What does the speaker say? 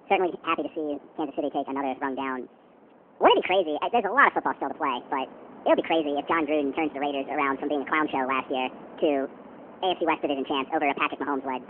certainly happy to see kansas city take another rung down wouldn't it be crazy there's a lot of football still to play but it would be crazy if john gruden turns the raiders around from being a clown show last year to AFC West Division champs over a Patrick Mahomes led